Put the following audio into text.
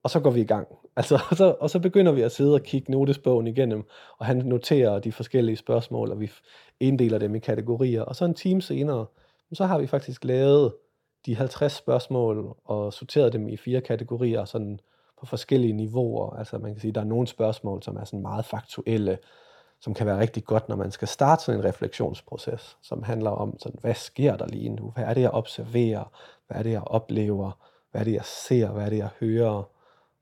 og så går vi i gang. Altså, så, og så begynder vi at sidde og kigge notesbogen igennem, og han noterer de forskellige spørgsmål, og vi inddeler dem i kategorier. Og så en time senere, så har vi faktisk lavet... De 50 spørgsmål, og sorteret dem i fire kategorier sådan på forskellige niveauer. Altså man kan sige, at der er nogle spørgsmål, som er sådan meget faktuelle, som kan være rigtig godt, når man skal starte sådan en refleksionsproces, som handler om, sådan, hvad sker der lige nu? Hvad er det, jeg observerer? Hvad er det, jeg oplever? Hvad er det, jeg ser? Hvad er det, jeg hører?